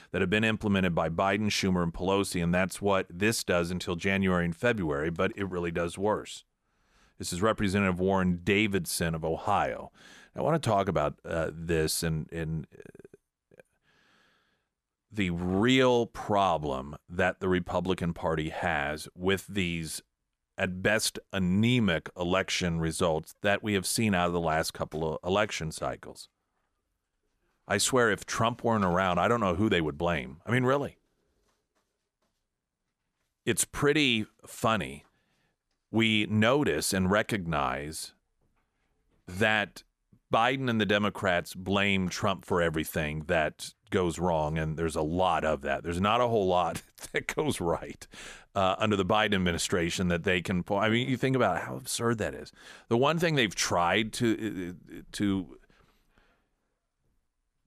that have been implemented by Biden, Schumer and Pelosi and that's what this does until January and February but it really does worse. This is Representative Warren Davidson of Ohio. I want to talk about uh, this and in, in the real problem that the Republican Party has with these, at best, anemic election results that we have seen out of the last couple of election cycles. I swear, if Trump weren't around, I don't know who they would blame. I mean, really. It's pretty funny. We notice and recognize that. Biden and the Democrats blame Trump for everything that goes wrong, and there's a lot of that. There's not a whole lot that goes right uh, under the Biden administration that they can. Pull. I mean, you think about how absurd that is. The one thing they've tried to